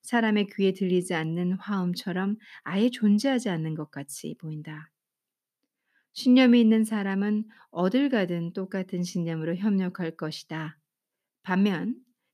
사람의 귀에 들리지 않는 화음처럼 아예 존재하지 않는 것 같이 보인다. 신념이 있는 사람은 어딜 가든 똑같은 신념으로 협력할 것이다. 반면